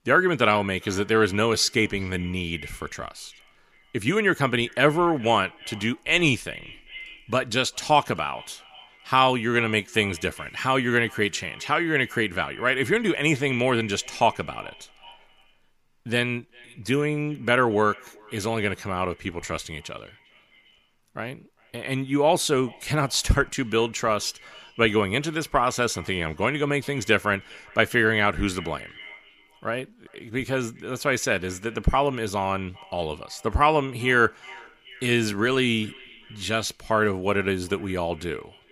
The argument that I will make is that there is no escaping the need for trust. If you and your company ever want to do anything but just talk about how you're going to make things different, how you're going to create change, how you're going to create value, right? If you're going to do anything more than just talk about it, then doing better work is only going to come out of people trusting each other. Right. And you also cannot start to build trust by going into this process and thinking, I'm going to go make things different by figuring out who's to blame. Right. Because that's what I said is that the problem is on all of us. The problem here is really just part of what it is that we all do.